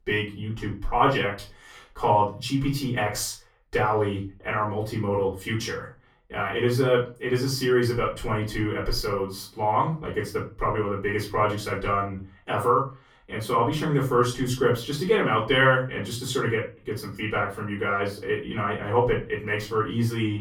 big YouTube project called GPTX DALI and our multimodal future. Uh, it is a it is a series about twenty-two episodes long. Like it's the probably one of the biggest projects I've done ever. And so I'll be sharing the first two scripts just to get them out there and just to sort of get, get some feedback from you guys. It, you know, I, I, hope it it makes for easy